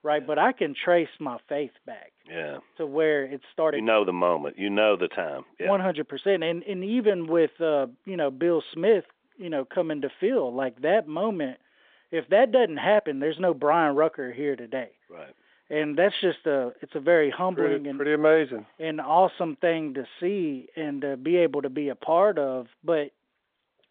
right? Yeah. But I can trace my faith back. Yeah. To where it started. You know the moment. You know the time. One hundred percent. And and even with uh, you know, Bill Smith, you know, coming to feel like that moment. If that doesn't happen, there's no Brian Rucker here today. Right. And that's just a. It's a very humbling pretty, and pretty amazing and awesome thing to see and to be able to be a part of. But.